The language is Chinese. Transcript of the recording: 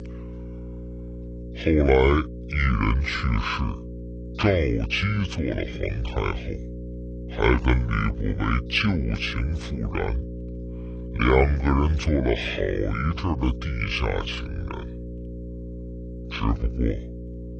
。后来一人去世，赵姬做了皇太后，还跟吕不韦旧情复燃，两个人做了好一阵的地下情人。只不过